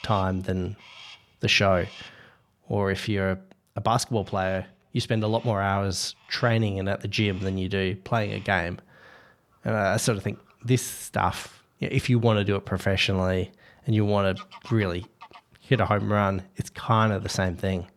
time than the show. Or if you're a basketball player, you spend a lot more hours training and at the gym than you do playing a game. And I sort of think this stuff, if you want to do it professionally and you want to really hit a home run, it's kind of the same thing.